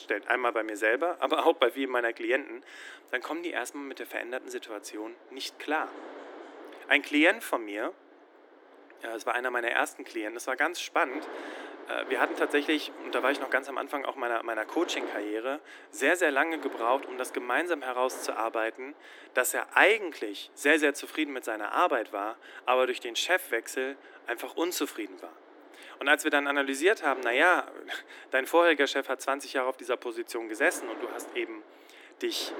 einmal bei mir selber, aber auch bei vielen meiner Klienten, dann kommen die erstmal mit der veränderten Situation nicht klar. Ein Klient von mir, ja, das war einer meiner ersten Klienten, das war ganz spannend. Wir hatten tatsächlich, und da war ich noch ganz am Anfang auch meiner, meiner Coaching-Karriere, sehr, sehr lange gebraucht, um das gemeinsam herauszuarbeiten, dass er eigentlich sehr, sehr zufrieden mit seiner Arbeit war, aber durch den Chefwechsel einfach unzufrieden war. Und als wir dann analysiert haben, na ja, dein vorheriger Chef hat 20 Jahre auf dieser Position gesessen und du hast eben dich